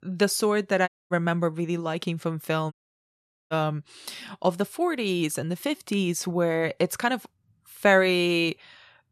the sort that remember really liking from films the, of the 40s and the 50s, where it's kind of very